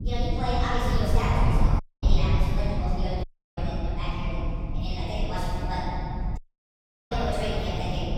you know, you played. obviously, you established yourself indianapolis. you play for the colts, then you go to detroit, and then, you know, back here and then it ended, i think, in washington. but did into a training camp thinking,